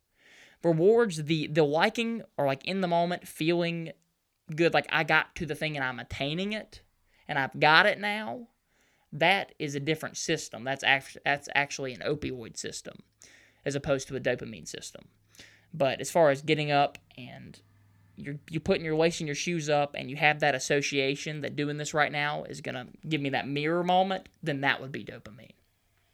rewards the the liking or like in the moment feeling good like i got to the thing and i'm attaining it and i've got it now that is a different system that's actually that's actually an opioid system as opposed to a dopamine system but as far as getting up and you're, you're putting your waist and your shoes up and you have that association that doing this right now is going to give me that mirror moment then that would be dopamine.